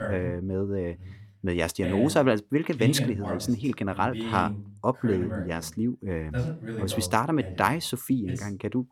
med, uh, med jeres diagnoser, eller altså, hvilke vanskeligheder I sådan helt generelt har oplevet i jeres liv. Uh, og hvis vi starter med dig, Sofie, en gang. Kan du,